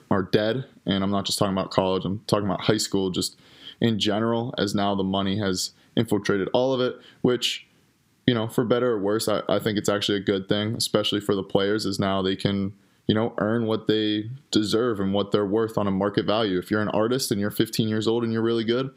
are dead, and I'm not just talking about college. I'm talking about high school, just in general, as now the money has infiltrated all of it. Which you know, for better or worse, I I think it's actually a good thing, especially for the players, as now they can. You know, earn what they deserve and what they're worth on a market value. If you're an artist and you're 15 years old and you're really good,